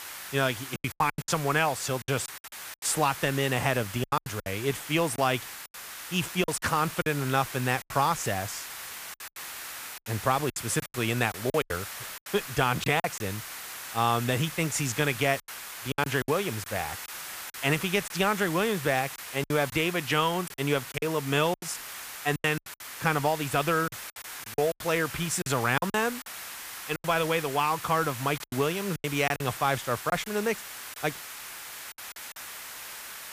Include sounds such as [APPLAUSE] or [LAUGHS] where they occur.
you know, like if he finds someone else, he'll just slot them in ahead of DeAndre. It feels like he feels confident enough in that process and probably specifically in that lawyer, [LAUGHS] Don Jackson, um, that he thinks he's going to get DeAndre Williams back. And if he gets DeAndre Williams back and you have David Jones and you have Caleb Mills and then kind of all these other role player pieces around them. And oh, by the way, the wild card of Mikey Williams, maybe adding a five star freshman to the mix.